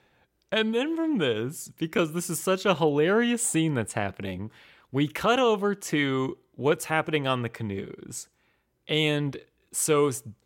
And then from this, because this is such a hilarious scene that's happening, we cut over to what's happening on the canoes. And so